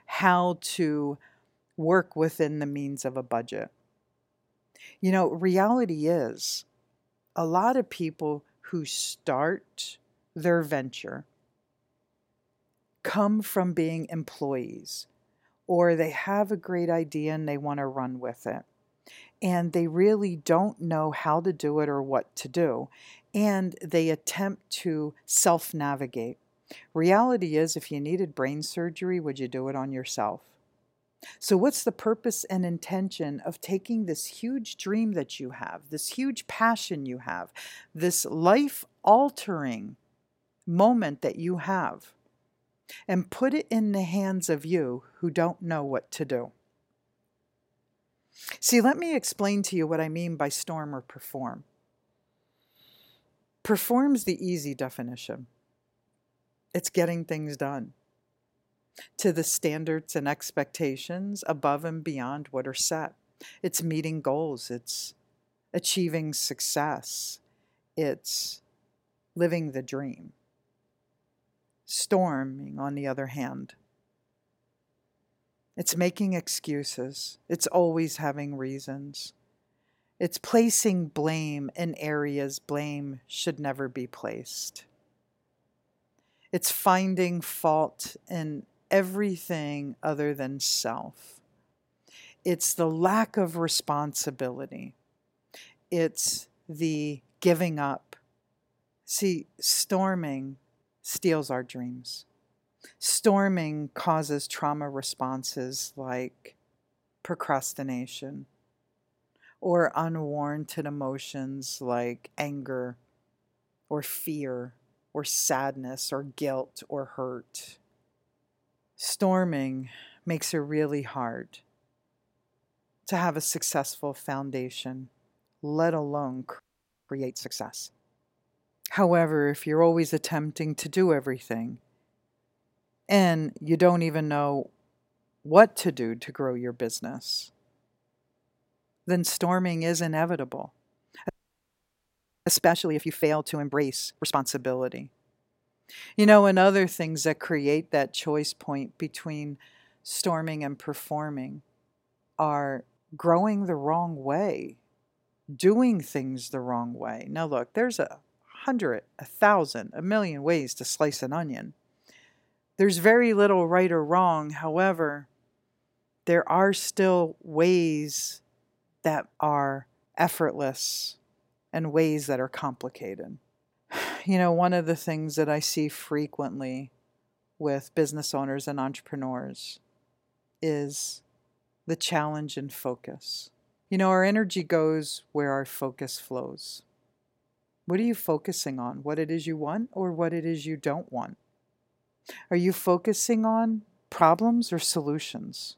how to work within the means of a budget. You know, reality is a lot of people who start their venture come from being employees or they have a great idea and they want to run with it. And they really don't know how to do it or what to do. And they attempt to self navigate. Reality is, if you needed brain surgery, would you do it on yourself? So, what's the purpose and intention of taking this huge dream that you have, this huge passion you have, this life altering moment that you have, and put it in the hands of you who don't know what to do? See let me explain to you what i mean by storm or perform performs the easy definition it's getting things done to the standards and expectations above and beyond what are set it's meeting goals it's achieving success it's living the dream storming on the other hand it's making excuses. It's always having reasons. It's placing blame in areas blame should never be placed. It's finding fault in everything other than self. It's the lack of responsibility. It's the giving up. See, storming steals our dreams. Storming causes trauma responses like procrastination or unwarranted emotions like anger or fear or sadness or guilt or hurt. Storming makes it really hard to have a successful foundation, let alone create success. However, if you're always attempting to do everything, and you don't even know what to do to grow your business, then storming is inevitable, especially if you fail to embrace responsibility. You know, and other things that create that choice point between storming and performing are growing the wrong way, doing things the wrong way. Now, look, there's a hundred, a thousand, a million ways to slice an onion. There's very little right or wrong. However, there are still ways that are effortless and ways that are complicated. You know, one of the things that I see frequently with business owners and entrepreneurs is the challenge in focus. You know, our energy goes where our focus flows. What are you focusing on? What it is you want or what it is you don't want? Are you focusing on problems or solutions?